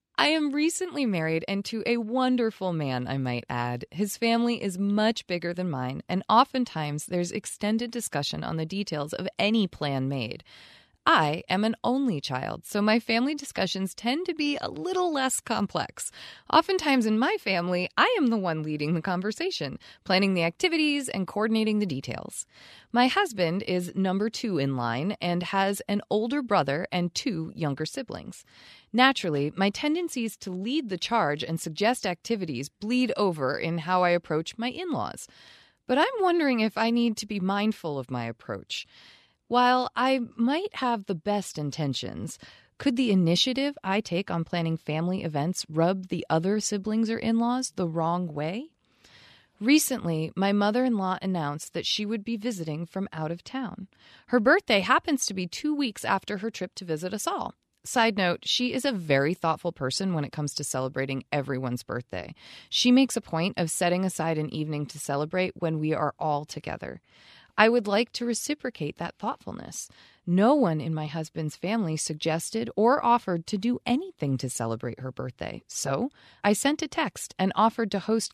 I am recently married and to a wonderful man, I might add. His family is much bigger than mine, and oftentimes there's extended discussion on the details of any plan made. I am an only child, so my family discussions tend to be a little less complex. Oftentimes in my family, I am the one leading the conversation, planning the activities, and coordinating the details. My husband is number two in line and has an older brother and two younger siblings. Naturally, my tendencies to lead the charge and suggest activities bleed over in how I approach my in laws. But I'm wondering if I need to be mindful of my approach. While I might have the best intentions, could the initiative I take on planning family events rub the other siblings or in laws the wrong way? Recently, my mother in law announced that she would be visiting from out of town. Her birthday happens to be two weeks after her trip to visit us all. Side note, she is a very thoughtful person when it comes to celebrating everyone's birthday. She makes a point of setting aside an evening to celebrate when we are all together. I would like to reciprocate that thoughtfulness. No one in my husband's family suggested or offered to do anything to celebrate her birthday, so I sent a text and offered to host